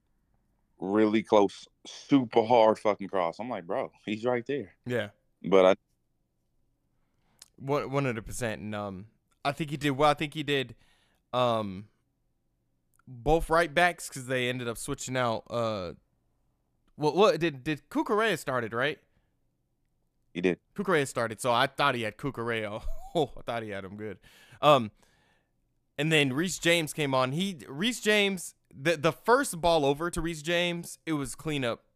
Really close, super hard fucking cross. I'm like, bro, he's right there. Yeah, but I one hundred percent. Um, I think he did well. I think he did, um, both right backs because they ended up switching out. Uh, well, well, did did Cucurea started right? He did. kukurea started, so I thought he had kukurea Oh, I thought he had him good. Um, and then Reese James came on. He Reese James. The, the first ball over to Reese James, it was clean up